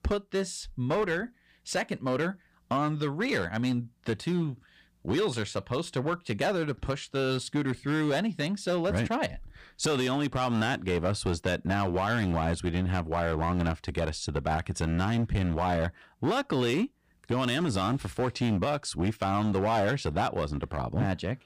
put this motor second motor on the rear i mean the two wheels are supposed to work together to push the scooter through anything so let's right. try it so the only problem that gave us was that now wiring wise we didn't have wire long enough to get us to the back it's a nine pin wire luckily go on amazon for 14 bucks we found the wire so that wasn't a problem magic